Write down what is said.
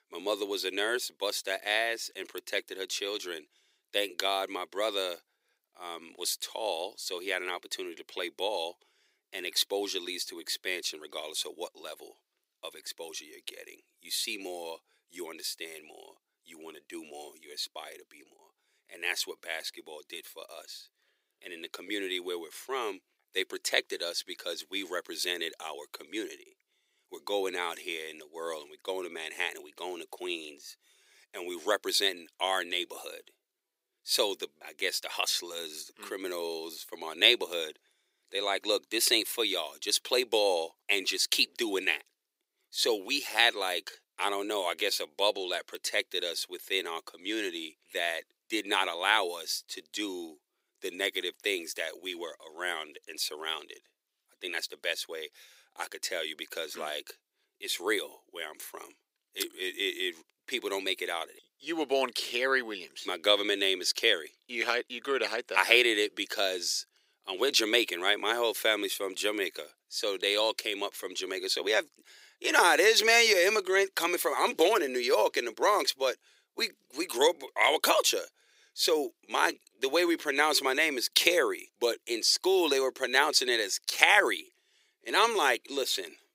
My mother was a nurse, bust her ass, and protected her children. Thank God my brother um, was tall, so he had an opportunity to play ball. And exposure leads to expansion, regardless of what level of exposure you're getting. You see more, you understand more. You want to do more. You aspire to be more. And that's what basketball did for us. And in the community where we're from, they protected us because we represented our community. We're going out here in the world, and we're going to Manhattan, and we're going to Queens, and we're representing our neighborhood. So the, I guess the hustlers, the criminals mm-hmm. from our neighborhood, they're like, look, this ain't for y'all. Just play ball and just keep doing that. So we had like... I don't know, I guess a bubble that protected us within our community that did not allow us to do the negative things that we were around and surrounded. I think that's the best way I could tell you because, mm-hmm. like, it's real where I'm from. It, it, it, it, People don't make it out of it. You were born Carrie Williams. My government name is Carrie. You ha- You grew to hate that? I right? hated it because I'm, we're Jamaican, right? My whole family's from Jamaica. So they all came up from Jamaica. So we have you know how it is, man you're an immigrant coming from i'm born in new york in the bronx but we we grew up our culture so my the way we pronounce my name is carrie but in school they were pronouncing it as carrie and i'm like listen